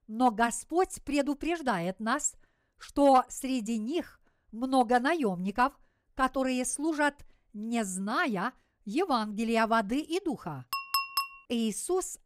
но Господь предупреждает нас, что среди них много наемников, которые служат, не зная Евангелия воды и духа. Иисус